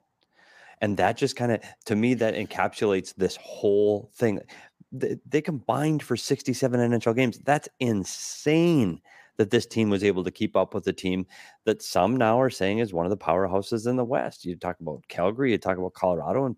and that just kind of to me that encapsulates this whole thing. They combined for 67 NHL games. That's insane that this team was able to keep up with a team that some now are saying is one of the powerhouses in the West. You talk about Calgary, you talk about Colorado, and